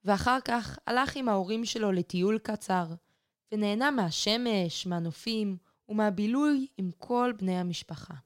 ואחר כך הלך עם ההורים שלו לטיול קצר, ונהנה מהשמש, מהנופים ומהבילוי עם כל בני המשפחה.